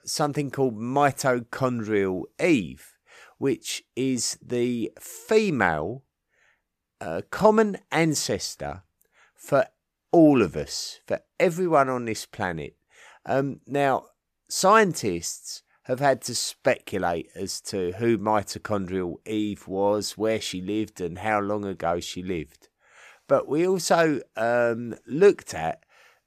something called mitochondrial Eve, which is the female uh, common ancestor for all of us, for everyone on this planet. Um, now, scientists have had to speculate as to who mitochondrial Eve was, where she lived, and how long ago she lived but we also um, looked at